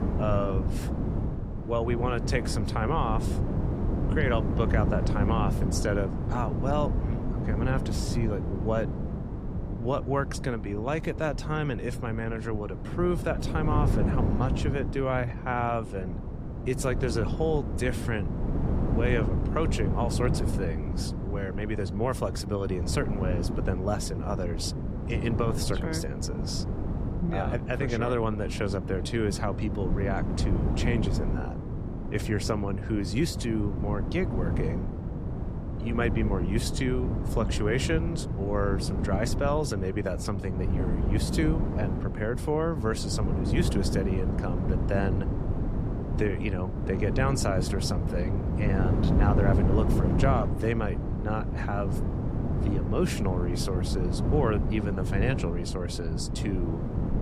of well we want to take some time off great I'll book out that time off instead of oh well okay I'm going to have to see like what what work's going to be like at that time and if my manager would approve that time off and how much of it do I have? And it's like, there's a whole different way of approaching all sorts of things where maybe there's more flexibility in certain ways, but then less in others in, in both circumstances. Sure. Yeah, uh, I, I think another sure. one that shows up there too is how people react to changes in that. If you're someone who's used to more gig working, you might be more used to fluctuations or some dry spells and maybe that's something that you're used to and prepared for versus someone who's used to a steady income but then they you know they get downsized or something and now they're having to look for a job they might not have the emotional resources or even the financial resources to